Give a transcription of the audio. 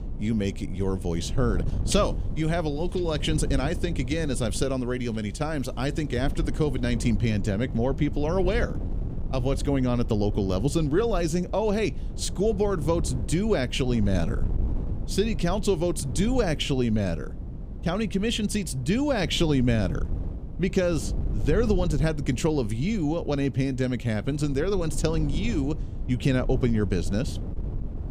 you make your voice heard. So you have a local elections. And I think, again, as I've said on the radio many times, I think after the COVID 19 pandemic, more people are aware of what's going on at the local levels and realizing, oh, hey, school board votes do actually matter, city council votes do actually matter. County commission seats do actually matter because they're the ones that had the control of you when a pandemic happens, and they're the ones telling you you cannot open your business.